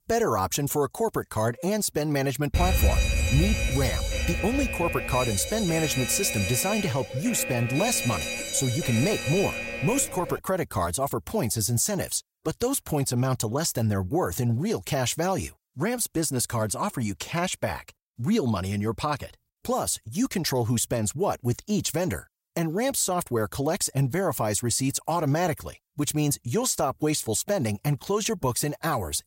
better option for a corporate card and spend management platform meet ramp the only corporate card and spend management system designed to help you spend less money so you can make more most corporate credit cards offer points as incentives but those points amount to less than their worth in real cash value ramp's business cards offer you cash back real money in your pocket plus you control who spends what with each vendor and RAMP software collects and verifies receipts automatically, which means you'll stop wasteful spending and close your books in hours